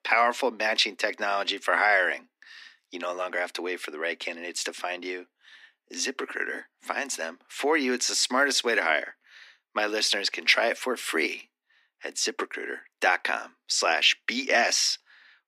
powerful matching technology for hiring. You no longer have to wait for the right candidates to find you. ZipRecruiter finds them for you. It's the smartest way to hire. My listeners can try it for free at ZipRecruiter.com/slash B S.